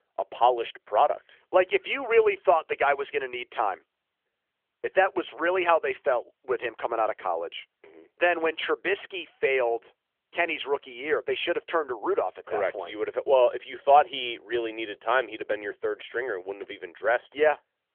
a polished product. Like, if you really thought the guy was going to need time, if that was really how they felt with him coming out of college, mm-hmm. then when Trubisky failed. Kenny's rookie year, they should have turned to Rudolph at that Correct. point. You would have well, if you thought he really needed time, he'd have been your third stringer and wouldn't have even dressed. Yeah,